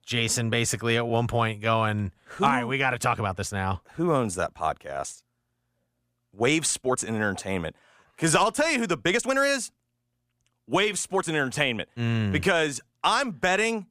Jason, basically, at one point going, who, "All right, we got to talk about this now." Who owns that podcast? Wave Sports and Entertainment. Because I'll tell you who the biggest winner is: Wave Sports and Entertainment. Mm. Because I'm betting